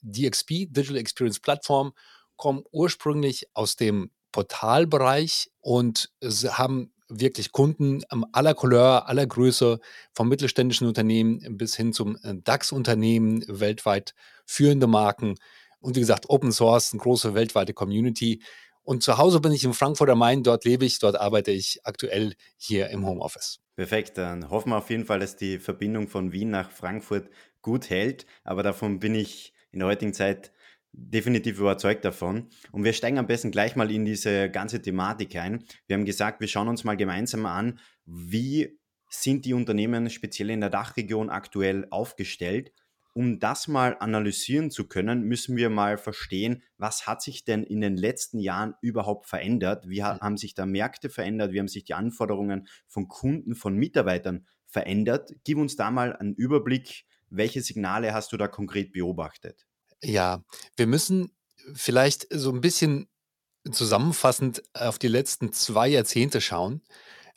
DXP, Digital Experience Plattform, kommt ursprünglich aus dem Portalbereich und sie haben wirklich Kunden aller Couleur, aller Größe, vom mittelständischen Unternehmen bis hin zum DAX-Unternehmen, weltweit führende Marken und wie gesagt Open Source, eine große weltweite Community. Und zu Hause bin ich in Frankfurt am Main, dort lebe ich, dort arbeite ich aktuell hier im Homeoffice. Perfekt, dann hoffen wir auf jeden Fall, dass die Verbindung von Wien nach Frankfurt gut hält, aber davon bin ich in der heutigen Zeit definitiv überzeugt davon. Und wir steigen am besten gleich mal in diese ganze Thematik ein. Wir haben gesagt, wir schauen uns mal gemeinsam an, wie sind die Unternehmen speziell in der Dachregion aktuell aufgestellt? Um das mal analysieren zu können, müssen wir mal verstehen, was hat sich denn in den letzten Jahren überhaupt verändert? Wie haben sich da Märkte verändert? Wie haben sich die Anforderungen von Kunden, von Mitarbeitern verändert? Gib uns da mal einen Überblick, welche Signale hast du da konkret beobachtet? Ja, wir müssen vielleicht so ein bisschen zusammenfassend auf die letzten zwei Jahrzehnte schauen.